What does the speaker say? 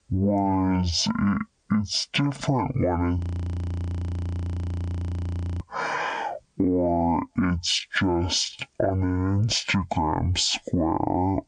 whereas yeah. it, it's different when it's or it's just on an Instagram square,